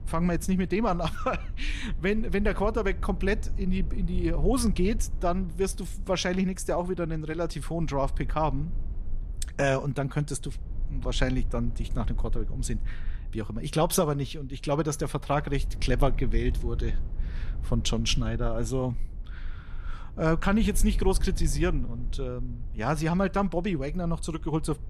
Fangen wir jetzt nicht mit dem an, aber wenn, wenn der Quarterback komplett in die, in die Hosen geht, dann wirst du wahrscheinlich nächstes Jahr auch wieder einen relativ hohen Draft-Pick haben. Äh, und dann könntest du wahrscheinlich dann dich nach dem Quarterback umsehen, wie auch immer. Ich glaube es aber nicht. Und ich glaube, dass der Vertrag recht clever gewählt wurde von John Schneider. Also äh, kann ich jetzt nicht groß kritisieren. Und ähm, ja, sie haben halt dann Bobby Wagner noch zurückgeholt so